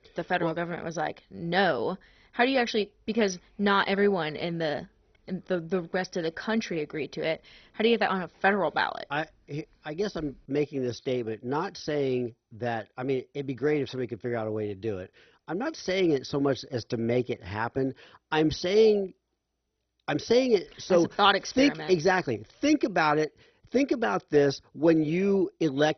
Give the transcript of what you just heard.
the federal well, government was like, "No." How do you actually? Because not everyone in the, in the the rest of the country agreed to it. How do you get that on a federal ballot? I I guess I'm making this statement, not saying that. I mean, it'd be great if somebody could figure out a way to do it. I'm not saying it so much as to make it happen. I'm saying, I'm saying it. So a thought experiment. Think, exactly. Think about it think about this when you